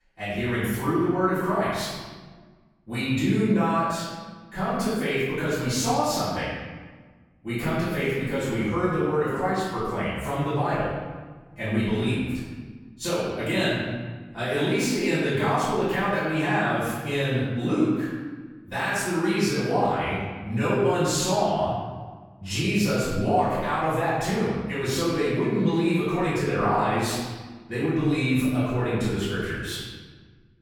and hearing through the word of Christ. We do not come to faith because we saw something. We come to faith because we heard the word of Christ proclaimed from the Bible and we believed. So, again, uh, at least in the gospel account that we have in Luke, that's the reason why no one saw Jesus walk out of that tomb. It was so they wouldn't believe according to their eyes. They would believe according to the scriptures.